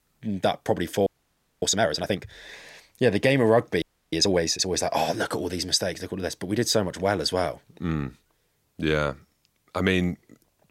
that. Probably forced some errors. And I think, yeah, the game of rugby is always it's always like, oh look at all these mistakes. Look at all this, but we did so much well as well. Mm. Yeah, I mean.